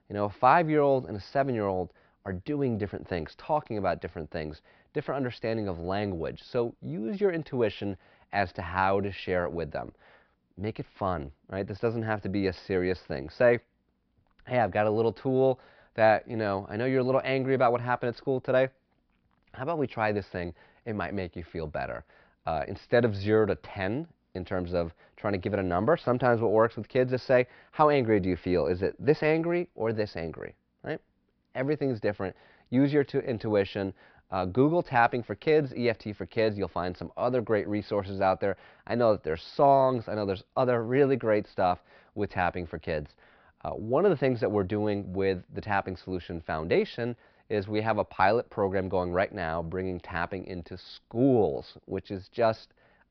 You know, a five year old and a seven year old are doing different things, talking about different things, different understanding of language. So use your intuition as to how to share it with them. Make it fun, right? This doesn't have to be a serious thing. Say, hey, I've got a little tool that, you know, I know you're a little angry about what happened at school today. How about we try this thing? It might make you feel better. Uh, instead of zero to 10, in terms of trying to give it a number. Sometimes what works with kids is say, How angry do you feel? Is it this angry or this angry? Right? Everything's different. Use your t- intuition. Uh, Google Tapping for Kids, EFT for Kids. You'll find some other great resources out there. I know that there's songs, I know there's other really great stuff with Tapping for Kids. Uh, one of the things that we're doing with the Tapping Solution Foundation is we have a pilot program going right now bringing tapping into schools, which is just